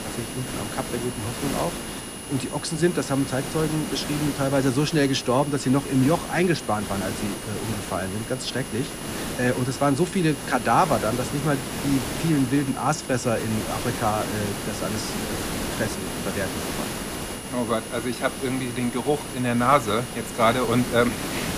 tatsächlich unten am Kap der Guten Hoffnung auch und die Ochsen sind das haben Zeitzeugen beschrieben teilweise so schnell gestorben dass sie noch im Joch eingespannt waren als sie äh, umgefallen sind ganz schrecklich und es waren so viele kadaver dann dass nicht mal die vielen wilden aasfresser in afrika äh, das alles fressen verwerten konnten oh gott also ich habe irgendwie den geruch in der nase jetzt gerade und ähm,